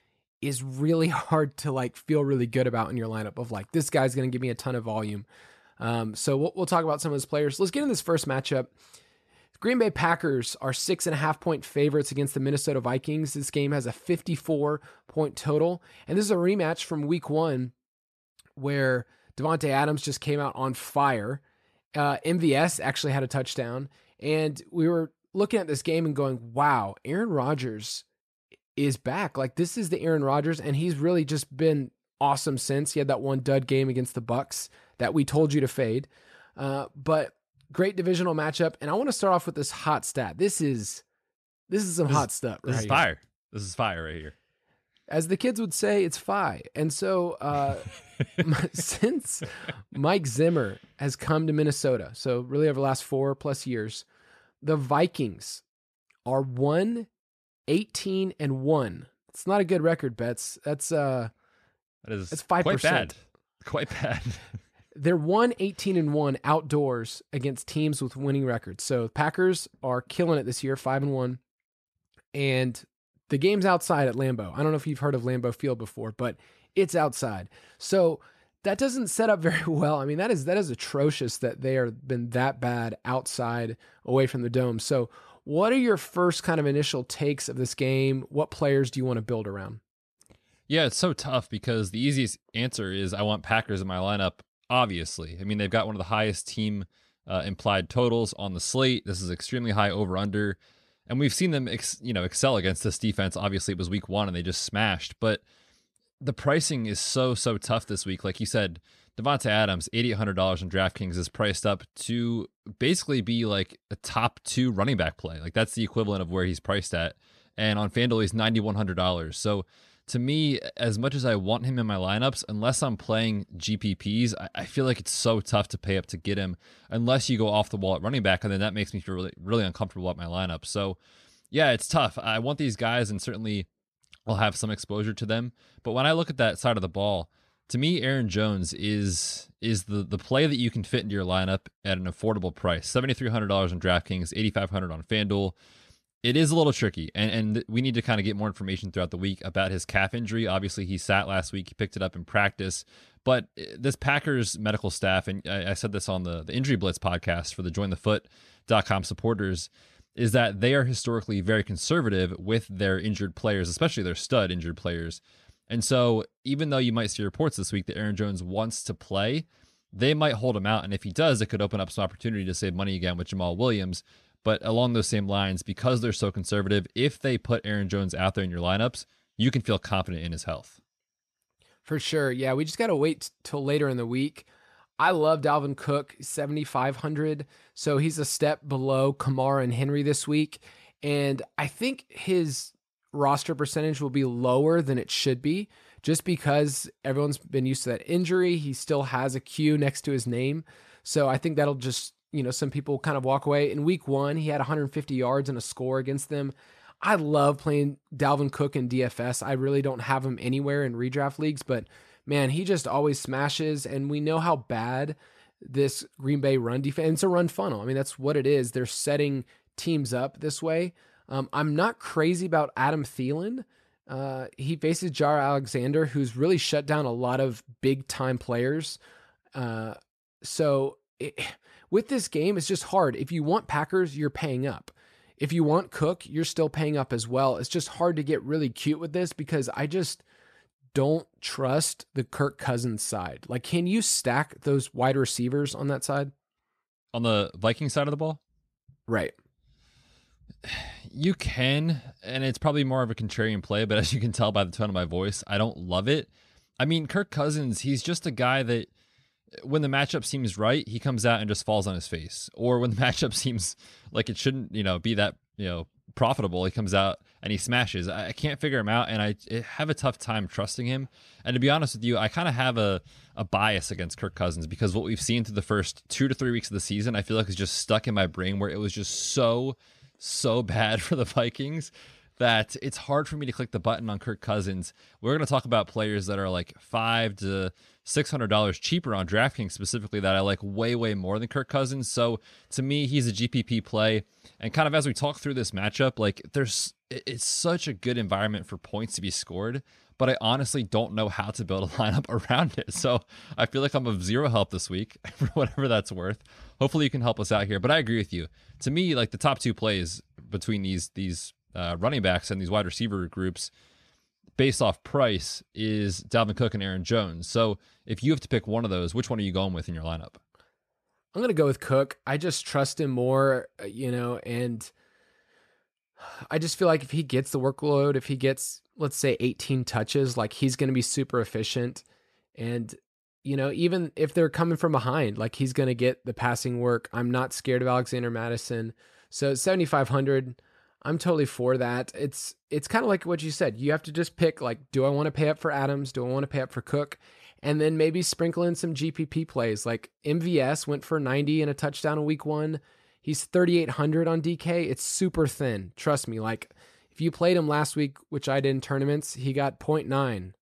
is really hard to like feel really good about in your lineup of like this guy's going to give me a ton of volume um, so we'll, we'll talk about some of those players let's get in this first matchup green bay packers are six and a half point favorites against the minnesota vikings this game has a 54 point total and this is a rematch from week one where devonte adams just came out on fire uh, mvs actually had a touchdown and we were Looking at this game and going, wow, Aaron Rodgers is back. Like this is the Aaron Rodgers, and he's really just been awesome since he had that one dud game against the Bucks that we told you to fade. Uh, but great divisional matchup. And I want to start off with this hot stat. This is this is some this, hot stuff. This right is here. fire. This is fire right here. As the kids would say, it's fi. And so uh my, since Mike Zimmer has come to Minnesota, so really over the last four plus years. The Vikings are one eighteen and one. It's not a good record, bets that's uh it's five percent quite bad. Quite bad. They're one eighteen and one outdoors against teams with winning records, so the Packers are killing it this year, five and one, and the game's outside at Lambeau. I don't know if you've heard of Lambeau Field before, but it's outside so. That doesn't set up very well. I mean, that is that is atrocious that they are been that bad outside away from the dome. So, what are your first kind of initial takes of this game? What players do you want to build around? Yeah, it's so tough because the easiest answer is I want Packers in my lineup, obviously. I mean, they've got one of the highest team uh, implied totals on the slate. This is extremely high over under. And we've seen them, ex- you know, excel against this defense. Obviously, it was week 1 and they just smashed, but the pricing is so, so tough this week. Like you said, Devonta Adams, $8,800 in DraftKings, is priced up to basically be like a top two running back play. Like that's the equivalent of where he's priced at. And on FanDuel, he's $9,100. So to me, as much as I want him in my lineups, unless I'm playing GPPs, I feel like it's so tough to pay up to get him unless you go off the wall at running back. And then that makes me feel really, really uncomfortable at my lineup. So yeah, it's tough. I want these guys and certainly. Will have some exposure to them. But when I look at that side of the ball, to me, Aaron Jones is is the the play that you can fit into your lineup at an affordable price $7,300 on DraftKings, $8,500 on FanDuel. It is a little tricky. And, and we need to kind of get more information throughout the week about his calf injury. Obviously, he sat last week, he picked it up in practice. But this Packers medical staff, and I, I said this on the, the Injury Blitz podcast for the jointhefoot.com supporters. Is that they are historically very conservative with their injured players, especially their stud injured players. And so, even though you might see reports this week that Aaron Jones wants to play, they might hold him out. And if he does, it could open up some opportunity to save money again with Jamal Williams. But along those same lines, because they're so conservative, if they put Aaron Jones out there in your lineups, you can feel confident in his health. For sure. Yeah. We just got to wait till later in the week. I love Dalvin Cook, seventy five hundred. So he's a step below Kamara and Henry this week, and I think his roster percentage will be lower than it should be, just because everyone's been used to that injury. He still has a Q next to his name, so I think that'll just you know some people kind of walk away. In week one, he had one hundred and fifty yards and a score against them. I love playing Dalvin Cook and DFS. I really don't have him anywhere in redraft leagues, but. Man, he just always smashes, and we know how bad this Green Bay run defense. It's a run funnel. I mean, that's what it is. They're setting teams up this way. Um, I'm not crazy about Adam Thielen. Uh, he faces Jar Alexander, who's really shut down a lot of big time players. Uh, so, it, with this game, it's just hard. If you want Packers, you're paying up. If you want Cook, you're still paying up as well. It's just hard to get really cute with this because I just don't trust the Kirk Cousins side. Like can you stack those wide receivers on that side? On the Viking side of the ball? Right. You can, and it's probably more of a contrarian play, but as you can tell by the tone of my voice, I don't love it. I mean, Kirk Cousins, he's just a guy that when the matchup seems right, he comes out and just falls on his face, or when the matchup seems like it shouldn't, you know, be that, you know, Profitable, he comes out and he smashes. I can't figure him out, and I have a tough time trusting him. And to be honest with you, I kind of have a, a bias against Kirk Cousins because what we've seen through the first two to three weeks of the season, I feel like is just stuck in my brain where it was just so, so bad for the Vikings that it's hard for me to click the button on Kirk Cousins. We're going to talk about players that are like five to $600 cheaper on DraftKings specifically that I like way way more than Kirk Cousins so to me he's a GPP play and kind of as we talk through this matchup like there's it's such a good environment for points to be scored but I honestly don't know how to build a lineup around it so I feel like I'm of zero help this week for whatever that's worth hopefully you can help us out here but I agree with you to me like the top two plays between these these uh, running backs and these wide receiver groups Based off price, is Dalvin Cook and Aaron Jones. So, if you have to pick one of those, which one are you going with in your lineup? I'm going to go with Cook. I just trust him more, you know, and I just feel like if he gets the workload, if he gets, let's say, 18 touches, like he's going to be super efficient. And, you know, even if they're coming from behind, like he's going to get the passing work. I'm not scared of Alexander Madison. So, 7,500. I'm totally for that. It's it's kind of like what you said. You have to just pick, like, do I want to pay up for Adams? Do I want to pay up for Cook? And then maybe sprinkle in some GPP plays. Like, MVS went for 90 in a touchdown in week one. He's 3,800 on DK. It's super thin. Trust me. Like, if you played him last week, which I did in tournaments, he got